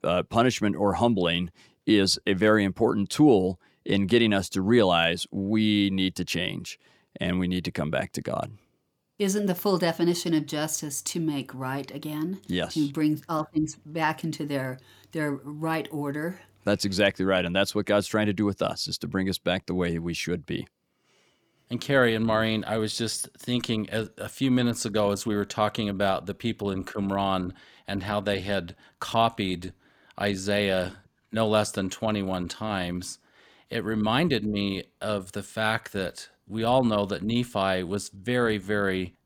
uh, punishment or humbling is a very important tool in getting us to realize we need to change and we need to come back to God. Isn't the full definition of justice to make right again? Yes. To bring all things back into their, their right order. That's exactly right. And that's what God's trying to do with us is to bring us back the way we should be. And Carrie and Maureen, I was just thinking as, a few minutes ago as we were talking about the people in Qumran and how they had copied Isaiah no less than 21 times, it reminded me of the fact that we all know that Nephi was very, very